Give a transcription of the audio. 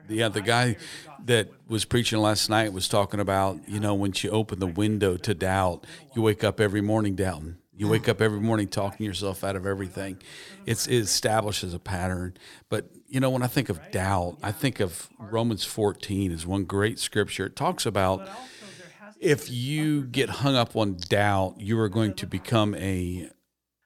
Yeah, the guy that was preaching last night was talking about, you know, when you open the window to doubt, you wake up every morning doubting. You mm-hmm. wake up every morning talking yourself out of everything. It's it establishes a pattern. But, you know, when I think of doubt, I think of Romans 14, is one great scripture. It talks about if you get hung up on doubt, you are going to become a